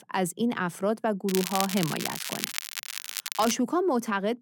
از این افراد و گروه ها حمایت کنه. آشوکا معتقد